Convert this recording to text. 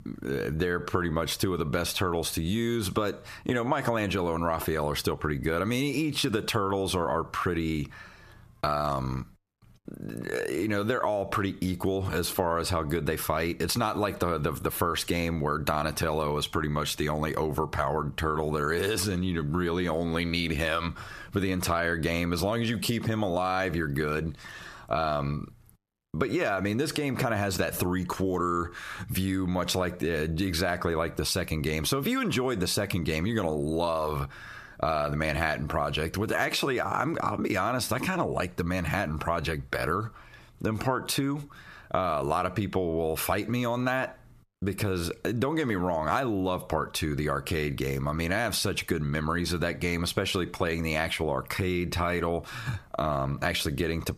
they're pretty much two of the best turtles to use but you know michelangelo and raphael are still pretty good i mean each of the turtles are, are pretty um, You know they're all pretty equal as far as how good they fight. It's not like the the the first game where Donatello is pretty much the only overpowered turtle there is, and you really only need him for the entire game. As long as you keep him alive, you're good. Um, But yeah, I mean this game kind of has that three quarter view, much like exactly like the second game. So if you enjoyed the second game, you're gonna love. Uh, the Manhattan Project with actually I'm I'll be honest, I kind of like the Manhattan Project better than part two. Uh, a lot of people will fight me on that because don't get me wrong, I love part 2, the arcade game. I mean, I have such good memories of that game, especially playing the actual arcade title, um, actually getting to